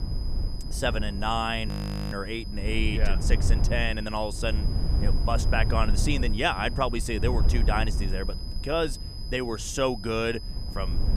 Seven and nine, or eight and eight, and six and ten, and then all of a sudden it'll bust back onto the scene. Then, yeah, I'd probably say there were two dynasties there, but because they were so good from